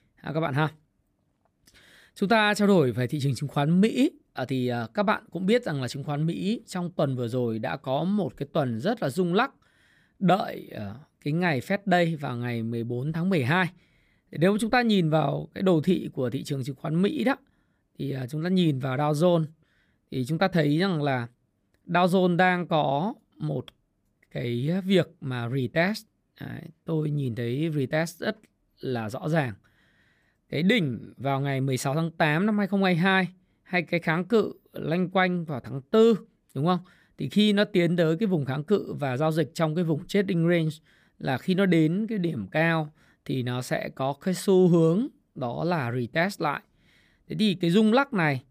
Ha các bạn ha. Chúng ta trao đổi về thị trường chứng khoán Mỹ. À, thì các bạn cũng biết rằng là chứng khoán Mỹ trong tuần vừa rồi đã có một cái tuần rất là rung lắc. Đợi cái ngày Fed đây vào ngày 14 tháng 12. Nếu chúng ta nhìn vào cái đồ thị của thị trường chứng khoán Mỹ đó thì chúng ta nhìn vào Dow Jones thì chúng ta thấy rằng là Dow Jones đang có một cái việc mà retest, tôi nhìn thấy retest rất là rõ ràng. Cái đỉnh vào ngày 16 tháng 8 năm 2022 hay cái kháng cự lanh quanh vào tháng 4 đúng không? Thì khi nó tiến tới cái vùng kháng cự và giao dịch trong cái vùng trading range là khi nó đến cái điểm cao thì nó sẽ có cái xu hướng đó là retest lại thế thì cái rung lắc này